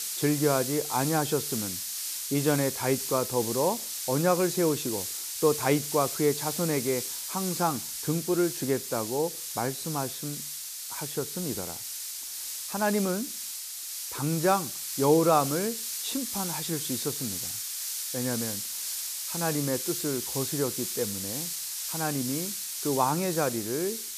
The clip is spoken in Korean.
즐겨하지 아니하셨으면 이전에 다윗과 더불어 언약을 세우시고 또 다윗과 그의 자손에게 항상 등불을 주겠다고 말씀하셨이더라 하나님은 당장 여호람을 심판하실 수 있었습니다. 왜냐하면 하나님의 뜻을 거스렸기 때문에 하나님이 그 왕의 자리를